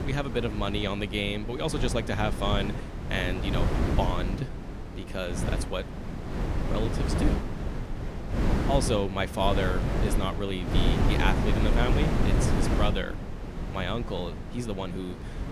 We have a bit of money on the game, but we also just like to have fun and, you know, bond because that's what relatives do. Also, my father is not really the, the athlete in the family. It's his brother, my uncle. He's the one who,